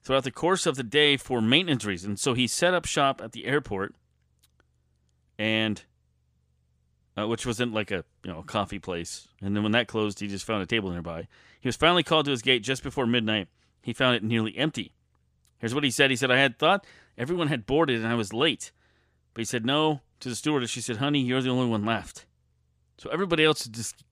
throughout the course of the day for maintenance reasons, so he set up shop at the airport and. Uh, which wasn't like a you know a coffee place. And then when that closed, he just found a table nearby. He was finally called to his gate just before midnight. He found it nearly empty. Here's what he said He said, I had thought everyone had boarded and I was late. But he said, No, to the stewardess. She said, Honey, you're the only one left. So everybody else had just